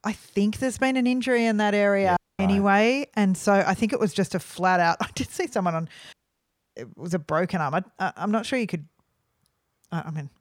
I think there's been an injury in that area yeah, anyway. And so I think it was just a flat out. I did see someone on it was a broken arm. I, I'm not sure you could. I mean,